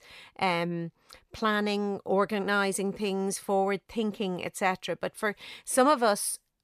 um planning, organizing things, forward thinking, etc. But for some of us